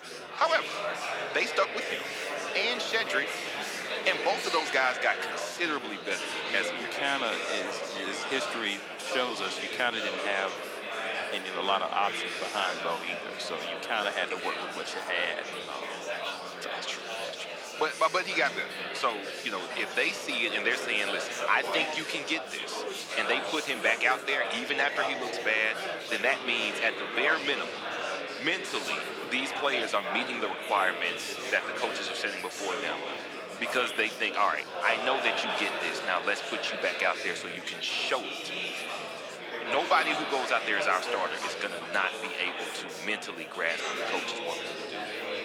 However, they stuck with him and Shedrick, and both of those guys got considerably better as a year. You kind of, as history shows us, you kind of didn't have any of, a lot of options behind Bo either. So you kind of had to yeah. work with what you had. Um, so, That's true. That's true. But, but but he got better. So, you know, if they see it and they're saying, "Listen, I think you can get this." And they put him back out there even after he looks bad, then that means at the bare minimum, mentally, these players are meeting the requirements that the coaches are setting before them because they think, "All right, I know that you get this. Now let's put you back out there so you can show it." Nobody who goes out there as our starter is going to not be able to mentally grasp what the coaches want them to do.